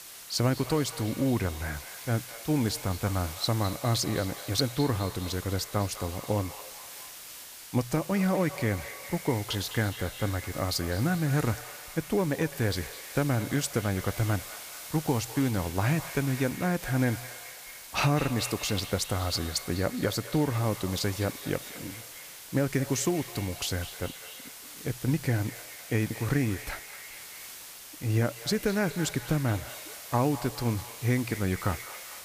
se vaan niin toistuu uudelleen. Ja tunnistan tämän saman asian ja sen turhautumisen, joka tässä taustalla on. Mutta on ihan oikein rukouksissa kääntää tämäkin asia. Ja näemme, Herra, me tuomme eteesi tämän ystävän, joka tämän rukouspyynnön on lähettänyt, ja näet hänen harmistuksensa tästä asiasta ja, ja se turhautumisen ja, ja melkein niin kuin suuttumuksen, että, että mikään ei niin kuin riitä. Ja sitten näet myöskin tämän autetun henkilön, joka...